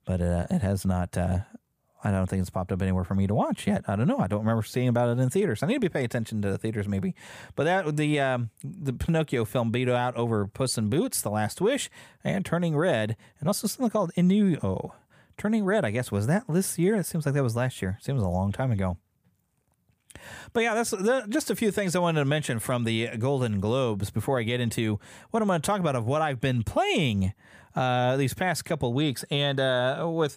but uh, it has not... Uh, I don't think it's popped up anywhere for me to watch yet. I don't know. I don't remember seeing about it in theaters. I need to be paying attention to the theaters maybe. But that the um, the Pinocchio film beat out over Puss and Boots the Last Wish and Turning Red and also something called Inuyo. Turning Red I guess was that this year. It seems like that was last year. It seems a long time ago. But, yeah, that's, that's just a few things I wanted to mention from the Golden Globes before I get into what I'm going to talk about of what I've been playing uh, these past couple weeks. And uh, with,